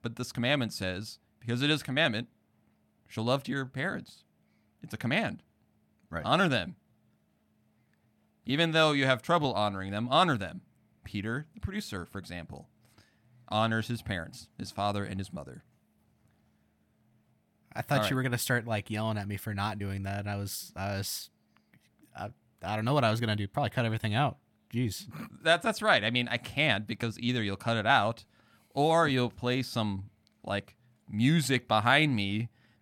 But this commandment says, because it is commandment, show love to your parents. It's a command. Right. Honor them. Even though you have trouble honoring them, honor them. Peter, the producer, for example, honors his parents, his father and his mother. I thought All you right. were gonna start like yelling at me for not doing that. And I was, I was. I, I don't know what I was going to do. Probably cut everything out. Jeez. That, that's right. I mean, I can't because either you'll cut it out or you'll play some like music behind me